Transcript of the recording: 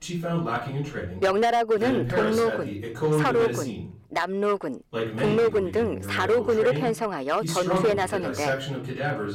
명나라군은 동로군, 서로군, 남로군, 북로군 등 사로군으로 편성하여 전투에 나섰는데